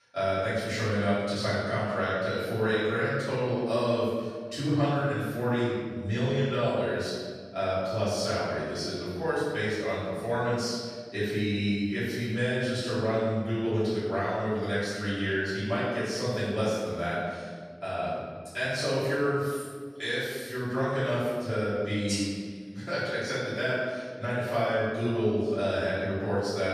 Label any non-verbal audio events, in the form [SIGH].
thanks for showing up to sign the contract uh, for a grand total of 240 million dollars uh, plus salary. This is, of course, based on performance. If he if he manages to run Google into the ground over the next three years, he might get something less than that. Um, and so, if you're if you're drunk enough to be [LAUGHS] [LAUGHS] have to accept that nine to five Google uh, ha- it reports